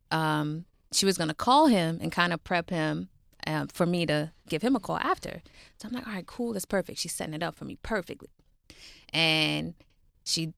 um, she was gonna call him and kind of prep him uh, for me to give him a call after so i'm like all right cool that's perfect she's setting it up for me perfectly and she